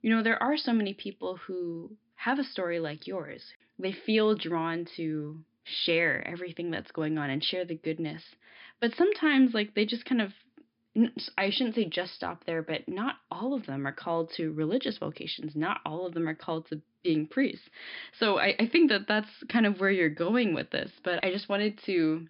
you know, there are so many people who have a story like yours they feel drawn to share everything that's going on and share the goodness but sometimes like they just kind of i shouldn't say just stop there but not all of them are called to religious vocations not all of them are called to being priests so i, I think that that's kind of where you're going with this but i just wanted to you